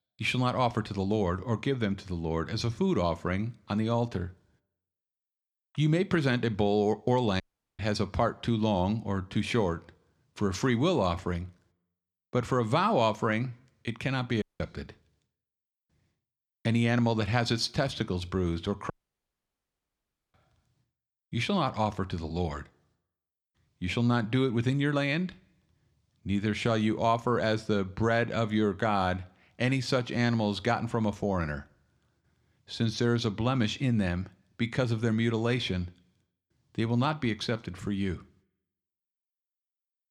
you shall not offer to the Lord or give them to the Lord as a food offering on the altar. You may present a bull or lamb that has a part too long or too short for a free will offering, but for a vow offering it cannot be accepted. Any animal that has its testicles bruised or crushed you shall not offer to the Lord. You shall not do it within your land, neither shall you offer as the bread of your God any such animals gotten from a foreigner, since there is a blemish in them. Because of their mutilation, they will not be accepted for you.